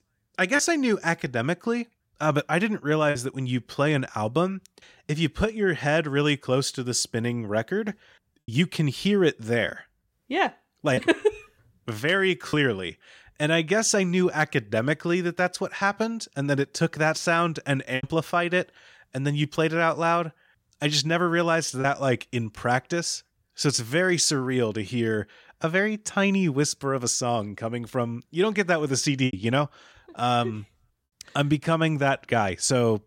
I guess I knew academically, uh, but I didn't realize that when you play an album, if you put your head really close to the spinning record, you can hear it there. Yeah. Like very clearly. And I guess I knew academically that that's what happened and that it took that sound and amplified it and then you played it out loud. I just never realized that like in practice. So it's very surreal to hear a very tiny whisper of a song coming from you don't get that with a CD, you know. Um I'm becoming that guy. So